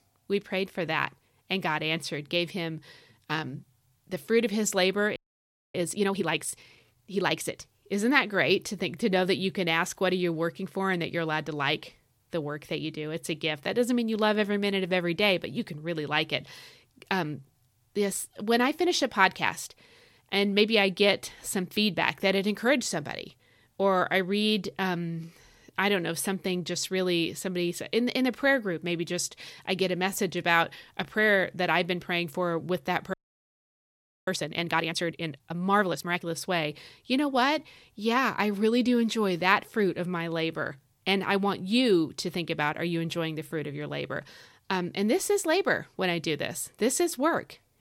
we prayed for that and god answered gave him um, the fruit of his labor is you know he likes he likes it isn't that great to think to know that you can ask what are you working for and that you're allowed to like the work that you do it's a gift that doesn't mean you love every minute of every day but you can really like it um this when i finish a podcast and maybe I get some feedback that it encouraged somebody. Or I read, um, I don't know, something just really somebody in, in the prayer group, maybe just I get a message about a prayer that I've been praying for with that person and God answered in a marvelous, miraculous way. You know what? Yeah, I really do enjoy that fruit of my labor. And I want you to think about are you enjoying the fruit of your labor? Um, and this is labor when I do this, this is work.